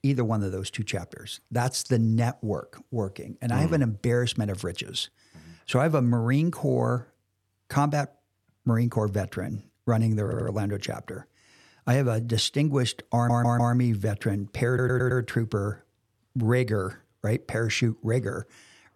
either one of those two chapters. that's the network working, and mm. i have an embarrassment of riches. Mm. so i have a marine corps combat Marine Corps veteran running the Orlando chapter. I have a distinguished Army veteran paratrooper rigger, right? Parachute rigger